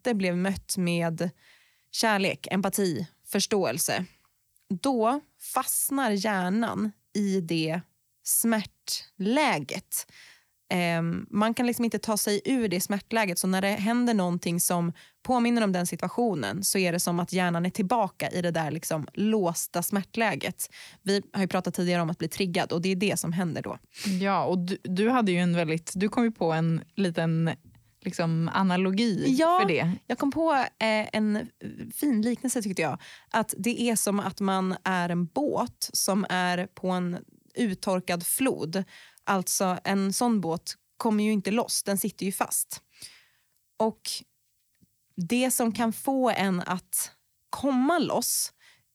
blev mött med kärlek, empati, förståelse. Då fastnar hjärnan i det smärtläget. Man kan liksom inte ta sig ur det smärtläget, så när det händer någonting som påminner om den situationen, så är det som att hjärnan är tillbaka i det där liksom låsta smärtläget. Vi har ju pratat tidigare om att bli triggad och det är det som händer då. Ja, och du, du, hade ju en väldigt, du kom ju på en liten liksom, analogi ja, för det. jag kom på en fin liknelse tyckte jag. Att Det är som att man är en båt som är på en uttorkad flod. Alltså en sån båt kommer ju inte loss, den sitter ju fast. Och det som kan få en att komma loss